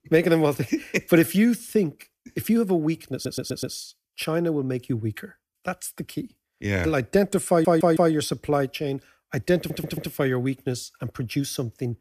Making them wealthy. but if you think if you have a weakness, China will make you weaker. That's the key. Yeah. It'll identify your supply chain, identify your weakness and produce something